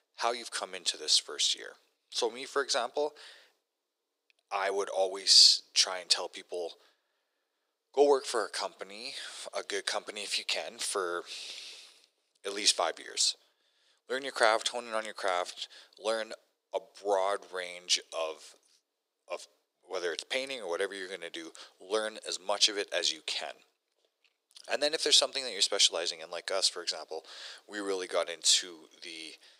how you've come into this first year. So, me, for example, I would always try and tell people: go work for a company, a good company, if you can, for at least five years. Learn your craft, hone in on your craft. Learn a broad range of of whether it's painting or whatever you're going to do. Learn as much of it as you can. And then if there's something that you're specializing in, like us, for example, we really got into the